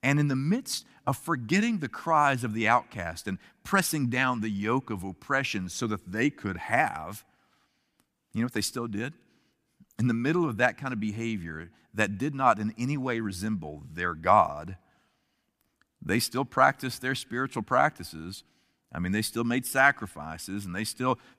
And in the midst of forgetting the cries of the outcast and pressing down the yoke of oppression so that they could have, you know what they still did? In the middle of that kind of behavior that did not in any way resemble their God, they still practiced their spiritual practices. I mean, they still made sacrifices and they still